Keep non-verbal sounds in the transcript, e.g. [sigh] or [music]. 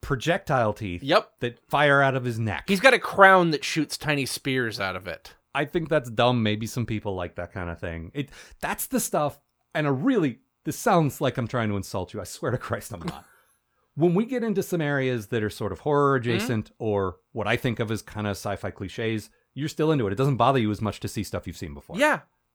projectile teeth yep that fire out of his neck he's got a crown that shoots tiny spears out of it i think that's dumb maybe some people like that kind of thing it that's the stuff and a really this sounds like i'm trying to insult you i swear to christ i'm [laughs] not when we get into some areas that are sort of horror adjacent mm-hmm. or what i think of as kind of sci-fi clichés you're still into it. It doesn't bother you as much to see stuff you've seen before. Yeah.